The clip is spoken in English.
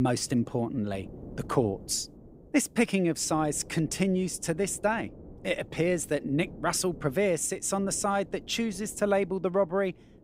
most importantly, the courts. This picking of size continues to this day. It appears that Nick Russell Prevere sits on the side that chooses to label the robbery